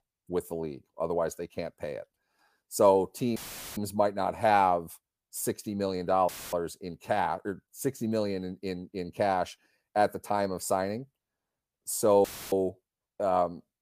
with the league; otherwise, they can't pay it. So teams might not have sixty million dollars in cash, or sixty million in, in, in cash at the time of signing. So um,